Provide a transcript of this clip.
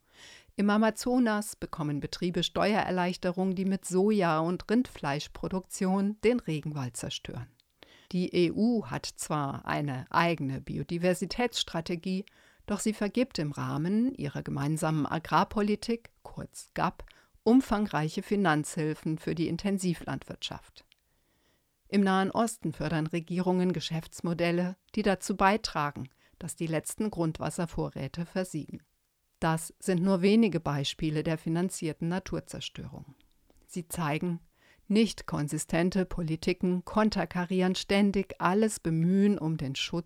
Im Amazonas bekommen Betriebe Steuererleichterungen, die mit Soja- und Rindfleischproduktion den Regenwald zerstören. Die EU hat zwar eine eigene Biodiversitätsstrategie, doch sie vergibt im Rahmen ihrer gemeinsamen Agrarpolitik, kurz GAP, umfangreiche Finanzhilfen für die Intensivlandwirtschaft. Im Nahen Osten fördern Regierungen Geschäftsmodelle, die dazu beitragen, dass die letzten Grundwasservorräte versiegen. Das sind nur wenige Beispiele der finanzierten Naturzerstörung. Sie zeigen, nicht konsistente Politiken konterkarieren ständig alles Bemühen um den